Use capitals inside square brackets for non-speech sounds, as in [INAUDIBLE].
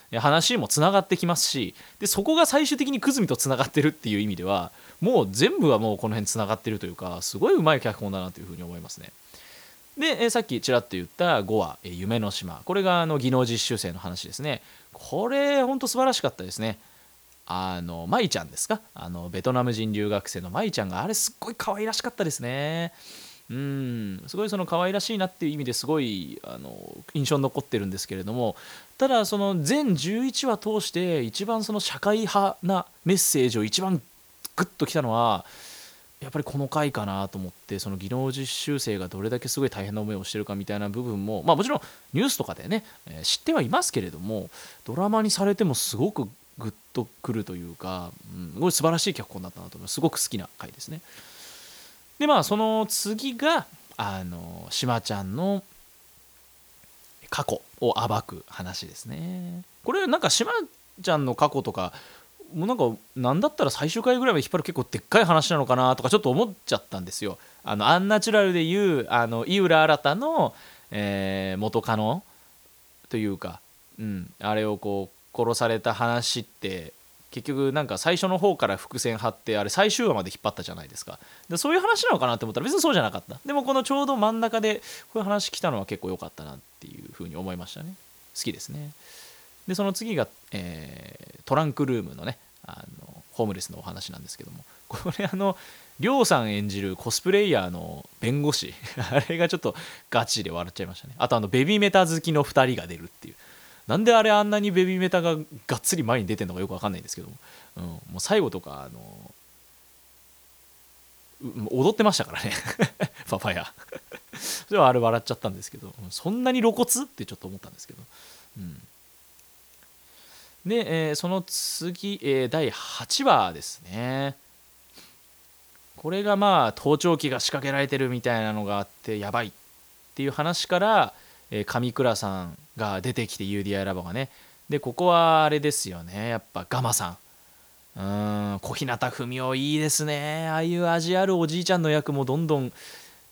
話もつながってきますしでそこが最終的に久住とつながってるっていう意味ではもう全部はもうこの辺つながってるというかすごいうまい脚本だなというふうに思いますね。で、さっきちらっと言った5。五話夢の島、これがあの技能実習生の話ですね。これ、本当、素晴らしかったですね。あのまいちゃんですか？あのベトナム人留学生のマイちゃんが、あれ、すっごい可愛らしかったですね。うんすごい、その可愛らしいなっていう意味で、すごいあの印象に残ってるんですけれども、ただ、その全十一話通して、一番、その社会派なメッセージを一番グッときたのは？やっぱりこの回かなと思ってその技能実習生がどれだけすごい大変な思いをしてるかみたいな部分もまあもちろんニュースとかでね、えー、知ってはいますけれどもドラマにされてもすごくグッとくるというか、うん、すごい素晴らしい脚本だったなと思いますすごく好きな回ですねでまあその次があの島ちゃんの過去を暴く話ですねこれなんんかかちゃんの過去とかもうなんか何だったら最終回ぐらいまで引っ張る結構でっかい話なのかなとかちょっと思っちゃったんですよ。あのアンナチュラルで言う井浦新の,ララの、えー、元カノというか、うん、あれをこう殺された話って結局なんか最初の方から伏線張ってあれ最終話まで引っ張ったじゃないですか,かそういう話なのかなと思ったら別にそうじゃなかったでもこのちょうど真ん中でこういう話来たのは結構良かったなっていう風に思いましたね好きですね。でその次が、えー、トランクルームの,、ね、あのホームレスのお話なんですけどもこれあの、りょうさん演じるコスプレイヤーの弁護士あれがちょっとガチで笑っちゃいましたねあとあのベビーメタ好きの2人が出るっていうなんであれあんなにベビーメタががっつり前に出てるのかよくわかんないんですけども,、うん、もう最後とかあの踊ってましたからね [LAUGHS] パパや[イ] [LAUGHS] それはあれ笑っちゃったんですけどそんなに露骨ってちょっと思ったんですけど、うんで、えー、その次、えー、第8話ですねこれがまあ盗聴器が仕掛けられてるみたいなのがあってやばいっていう話から、えー、上倉さんが出てきて UDI ラボがねでここはあれですよねやっぱガマさんうーん小日向文雄いいですねああいう味あるおじいちゃんの役もどんどん